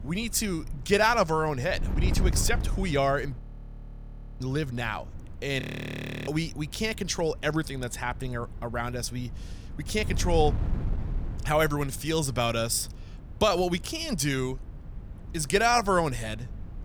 we need to get out of our own head we need to accept who we are and be and live now and that we, we can't control everything that's happening around us we we can't control how everyone feels about us but what we can do is get out of our own head